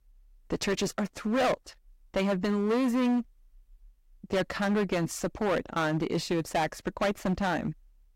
The churches are thrilled. They have been losing their congregants' support on the issue of sex for quite some time.